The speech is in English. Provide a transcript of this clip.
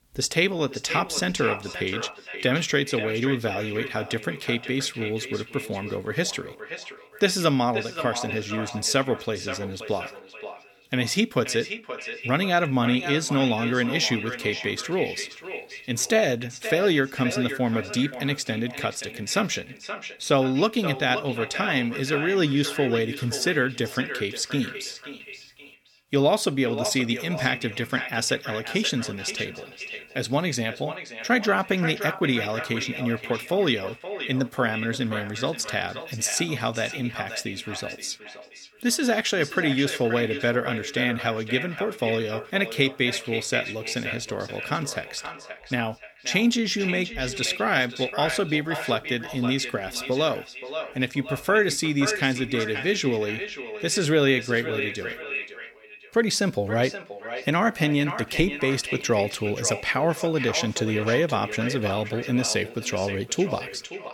This table at the top center of the page demonstrates a way to evaluate how different CAPE based rules would have performed over history. This is a model that Carson has used in several places in his blog. And as he puts it, running out of money is no longer an issue with CAPE based rules. Instead, failure comes in the form of deep and extended cuts to consumption. So, looking at that over time is a really useful way to consider different cape schemes. you'll also be able to see the impact of different asset allocations in this table. As one example, try dropping the equity allocation in your portfolio in the parameters and main results tab and see how that impacts these results. This is actually a pretty useful way to better understand how a given portfolio and a cape based rule set looks in a historical context now. Changes you make as described will also be reflected in these graphs below. And if you prefer to see these kinds of data visually, this is really a great way to do it. Pretty simple, right? In our opinion, the CAPE based withdrawal tool is a powerful addition to the array of options available in the Safe Withdrawal Rate Toolbox,